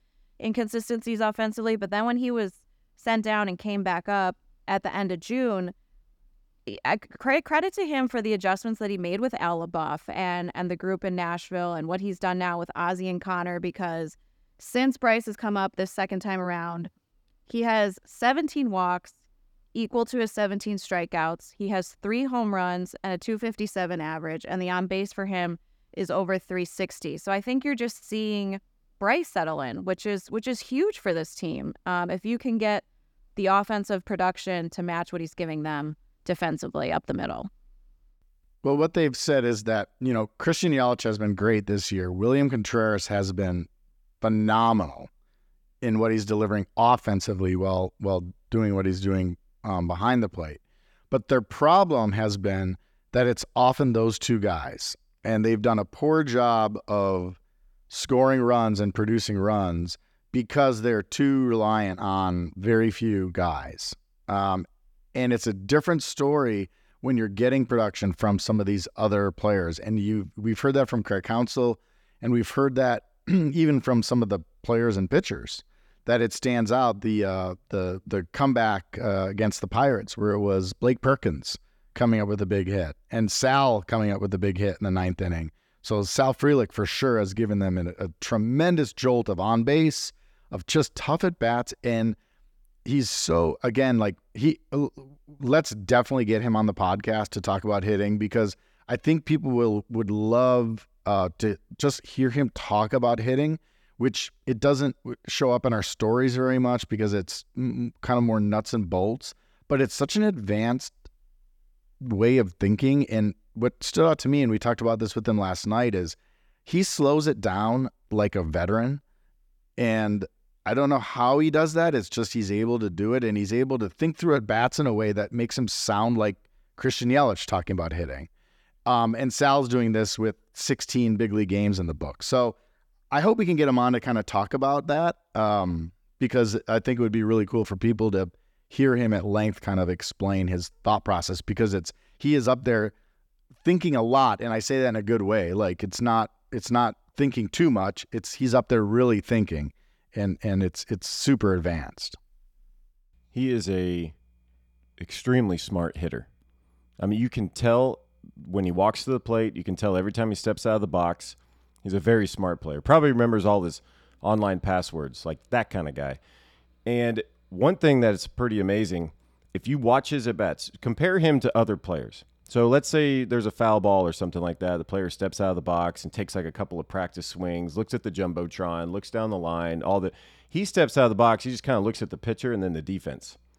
inconsistencies offensively. But then when he was sent down and came back up at the end of June. I credit to him for the adjustments that he made with Al Buff and, and the group in Nashville and what he's done now with Ozzy and Connor. Because since Bryce has come up this second time around, he has 17 walks equal to his 17 strikeouts. He has three home runs and a 257 average, and the on base for him is over 360. So I think you're just seeing Bryce settle in, which is, which is huge for this team. Um, if you can get the offensive production to match what he's giving them. Defensively up the middle. Well, what they've said is that you know Christian Yelich has been great this year. William Contreras has been phenomenal in what he's delivering offensively well while, while doing what he's doing um, behind the plate. But their problem has been that it's often those two guys, and they've done a poor job of scoring runs and producing runs because they're too reliant on very few guys. Um, and it's a different story when you're getting production from some of these other players, and you we've heard that from Craig Council, and we've heard that even from some of the players and pitchers that it stands out the uh, the the comeback uh, against the Pirates, where it was Blake Perkins coming up with a big hit and Sal coming up with a big hit in the ninth inning. So Sal Frelick for sure has given them a, a tremendous jolt of on base of just tough at bats and. He's so again, like he. Let's definitely get him on the podcast to talk about hitting because I think people will would love uh, to just hear him talk about hitting, which it doesn't show up in our stories very much because it's kind of more nuts and bolts. But it's such an advanced way of thinking. And what stood out to me, and we talked about this with him last night, is he slows it down like a veteran, and. I don't know how he does that. It's just he's able to do it, and he's able to think through at bats in a way that makes him sound like Christian Yelich talking about hitting. Um, and Sal's doing this with 16 big league games in the book. So I hope we can get him on to kind of talk about that um, because I think it would be really cool for people to hear him at length, kind of explain his thought process because it's he is up there thinking a lot, and I say that in a good way. Like it's not it's not thinking too much. It's he's up there really thinking. And, and it's, it's super advanced. He is a extremely smart hitter. I mean, you can tell when he walks to the plate. You can tell every time he steps out of the box. He's a very smart player. Probably remembers all his online passwords, like that kind of guy. And one thing that's pretty amazing, if you watch his at-bats, compare him to other players so let's say there's a foul ball or something like that the player steps out of the box and takes like a couple of practice swings looks at the jumbotron looks down the line all the he steps out of the box he just kind of looks at the pitcher and then the defense